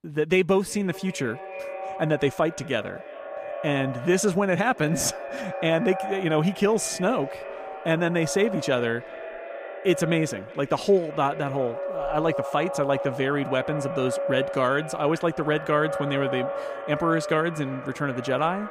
that they both seen the future, and that they fight together. And this is when it happens, and they, you know, he kills Snoke, and then they save each other. It's amazing. Like the whole that that whole. Uh, I like the fights. I like the varied weapons of those red guards. I always like the red guards when they were the Emperor's guards in Return of the Jedi.